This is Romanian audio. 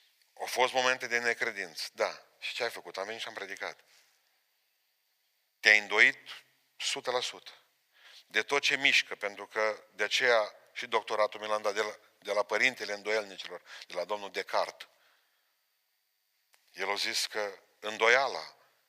Au fost momente de necredință. Da. Și ce ai făcut? Am venit și am predicat. Te-ai îndoit? 100%. De tot ce mișcă, pentru că de aceea și doctoratul mi l dat de la, în părintele îndoielnicilor, de la domnul Descartes. El a zis că îndoiala